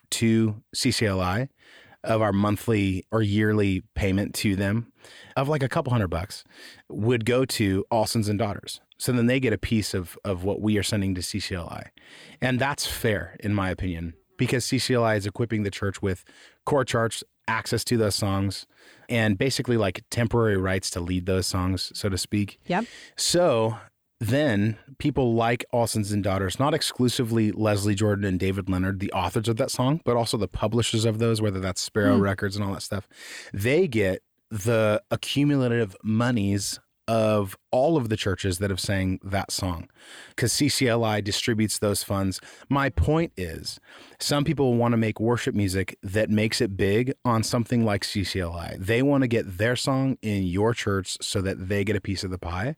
to CCLI. Of our monthly or yearly payment to them, of like a couple hundred bucks, would go to Allsons and Daughters. So then they get a piece of, of what we are sending to CCLI. And that's fair, in my opinion, because CCLI is equipping the church with core charts, access to those songs, and basically like temporary rights to lead those songs, so to speak. Yep. So then people like Austin's and daughters, not exclusively Leslie Jordan and David Leonard, the authors of that song, but also the publishers of those, whether that's Sparrow mm. Records and all that stuff, they get the accumulative monies of all of the churches that have sang that song, because CCLI distributes those funds. My point is, some people wanna make worship music that makes it big on something like CCLI. They wanna get their song in your church so that they get a piece of the pie.